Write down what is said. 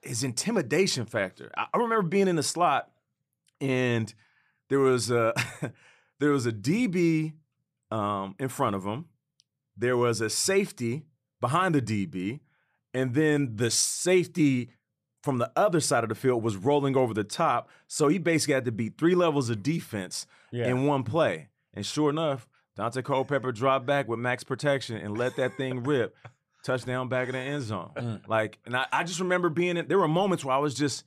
his intimidation factor. I remember being in the slot, and there was a there was a DB um, in front of him. There was a safety behind the DB, and then the safety. From the other side of the field was rolling over the top. So he basically had to beat three levels of defense yeah. in one play. And sure enough, Dante Culpepper Pepper dropped back with max protection and let that thing rip. Touchdown back in the end zone. Mm. Like, and I, I just remember being in, there were moments where I was just